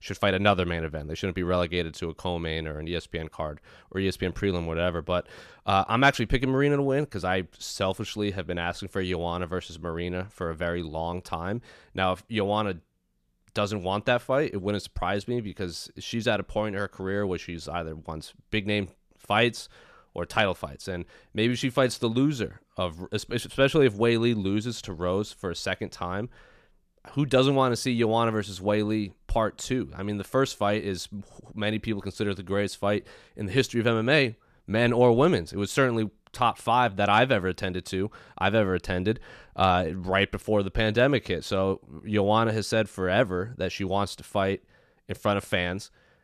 should fight another main event, they shouldn't be relegated to a co main or an ESPN card or ESPN prelim, or whatever. But uh, I'm actually picking Marina to win because I selfishly have been asking for Joanna versus Marina for a very long time. Now, if Joanna doesn't want that fight, it wouldn't surprise me because she's at a point in her career where she's either wants big name fights. Or title fights, and maybe she fights the loser of, especially if Whaley loses to Rose for a second time. Who doesn't want to see Joanna versus Whaley part two? I mean, the first fight is many people consider the greatest fight in the history of MMA, men or women's. It was certainly top five that I've ever attended to. I've ever attended uh, right before the pandemic hit. So Joanna has said forever that she wants to fight in front of fans.